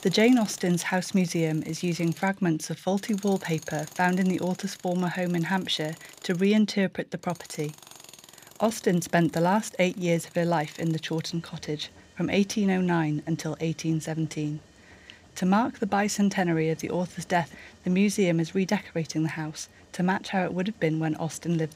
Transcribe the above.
the Jane Austen's House Museum is using fragments of faulty wallpaper found in the author's former home in Hampshire to reinterpret the property. Austen spent the last eight years of her life in the Chawton Cottage, from 1809 until 1817. To mark the bicentenary of the author's death, the museum is redecorating the house to match how it would have been when Austen